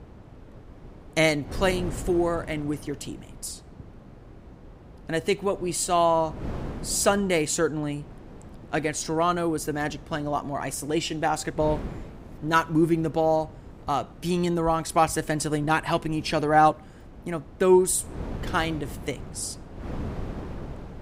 And playing for and with your teammates. And I think what we saw Sunday certainly against Toronto was the Magic playing a lot more isolation basketball, not moving the ball, uh, being in the wrong spots defensively, not helping each other out, you know, those kind of things.